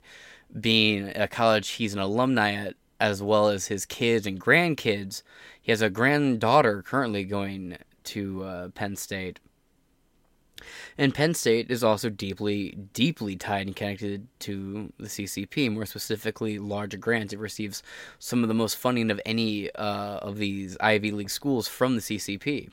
Being a college he's an alumni at, as well as his kids and grandkids, he has a granddaughter currently going to uh, Penn State. And Penn State is also deeply, deeply tied and connected to the CCP, more specifically, larger grants. It receives some of the most funding of any uh, of these Ivy League schools from the CCP.